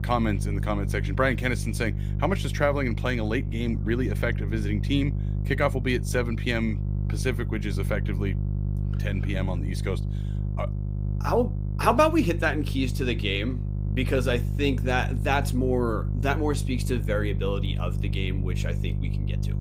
comments in the comment section. Brian Kennison saying, How much does traveling and playing a late game really affect a visiting team? Kickoff will be at 7 p.m. Pacific, which is effectively 10 p.m. on the East Coast. Uh, how about we hit that in keys to the game? Because I think that that's more that more speaks to variability of the game, which I think we can get to